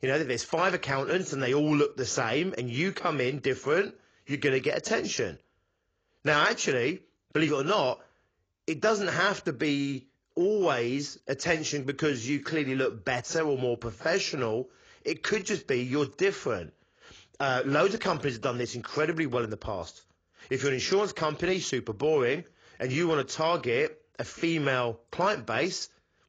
you know if there's five accountants and they all look the same and you come in different you're going to get attention now actually believe it or not it doesn't have to be always attention because you clearly look better or more professional it could just be you're different uh, loads of companies have done this incredibly well in the past if you're an insurance company super boring and you want to target a female client base